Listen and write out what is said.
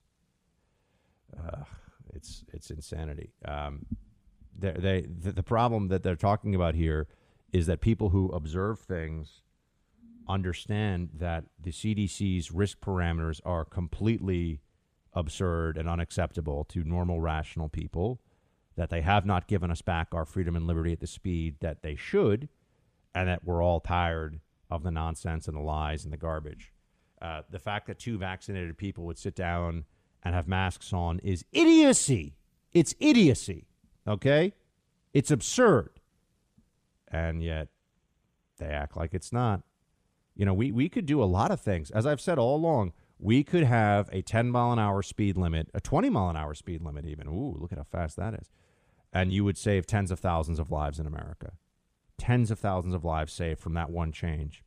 Uh, it's it's insanity. Um, they, they, the, the problem that they're talking about here is that people who observe things understand that the CDC's risk parameters are completely absurd and unacceptable to normal, rational people. That they have not given us back our freedom and liberty at the speed that they should. And that we're all tired of the nonsense and the lies and the garbage. Uh, the fact that two vaccinated people would sit down and have masks on is idiocy. It's idiocy. Okay? It's absurd. And yet they act like it's not. You know, we, we could do a lot of things. As I've said all along, we could have a 10 mile an hour speed limit, a 20 mile an hour speed limit, even. Ooh, look at how fast that is. And you would save tens of thousands of lives in America. Tens of thousands of lives saved from that one change.